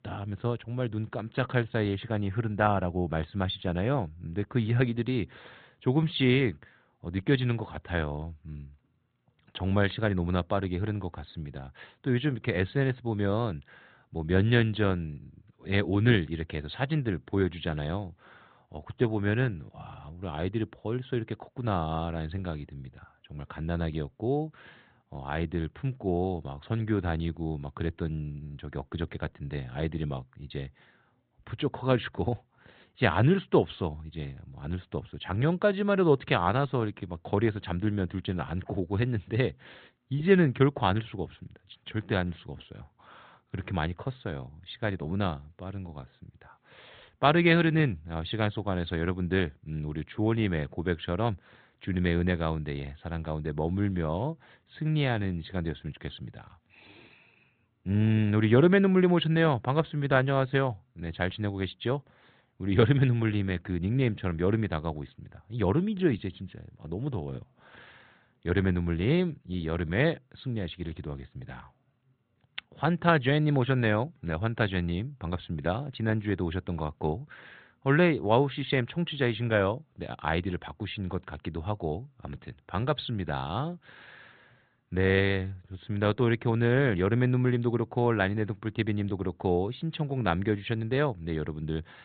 하면서 정말 눈 깜짝할 사이에 시간이 흐른다라고 말씀하시잖아요. 근데 그 이야기들이 조금씩 느껴지는 것 같아요. 음. 정말 시간이 너무나 빠르게 흐른 것 같습니다. 또 요즘 이렇게 SNS 보면 뭐몇년전에 오늘 이렇게 해서 사진들 보여 주잖아요. 어, 그때 보면은, 와, 우리 아이들이 벌써 이렇게 컸구나, 라는 생각이 듭니다. 정말 간단하게 였고 어, 아이들 품고, 막 선교 다니고, 막 그랬던 적이 엊그저께 같은데, 아이들이 막 이제 부쩍 커가지고, 이제 안을 수도 없어. 이제 안을 수도 없어. 작년까지만 해도 어떻게 안아서 이렇게 막 거리에서 잠들면 둘째는 안고 오고 했는데, 이제는 결코 안을 수가 없습니다. 절대 안을 수가 없어요. 그렇게 많이 컸어요. 시간이 너무나 빠른 것 같습니다. 빠르게 흐르는 시간 속 안에서 여러분들 음, 우리 주원님의 고백처럼 주님의 은혜 가운데에 사랑 가운데 머물며 승리하는 시간 되었으면 좋겠습니다. 음, 우리 여름의 눈물님 오셨네요. 반갑습니다. 안녕하세요. 네, 잘 지내고 계시죠? 우리 여름의 눈물님의 그 닉네임처럼 여름이 다가오고 있습니다. 여름이죠, 이제 진짜 아, 너무 더워요. 여름의 눈물님, 이 여름에 승리하시기를 기도하겠습니다. 환타제 님 오셨네요. 네, 환타제 님, 반갑습니다. 지난주에도 오셨던 것 같고. 원래 와우 CCM 청취자이신가요? 네, 아이디를 바꾸신 것 같기도 하고. 아무튼 반갑습니다. 네, 좋습니다. 또 이렇게 오늘 여름의 눈물 님도 그렇고 라인네 독불 TV 님도 그렇고 신청곡 남겨 주셨는데요. 네, 여러분들